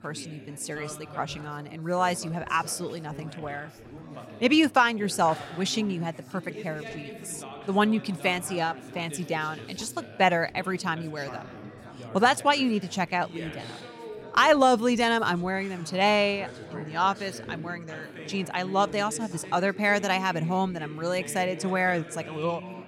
you've been seriously crushing on and realize you have absolutely nothing to wear? Maybe you find yourself wishing you had the perfect pair of jeans, the one you can fancy up, fancy down, and just look better every time you wear them. Well, that's why you need to check out Lee Denim. I love Lee denim. I'm wearing them today in the office. I'm wearing their jeans. I love they also have this other pair that I have at home that I'm really excited to wear. It's like a little